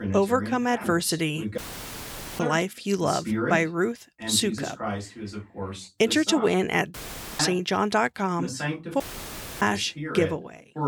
overcome adversity, life you love by Ruth Sukup. Enter to win at thesaracingjohn.com forward slash giveaway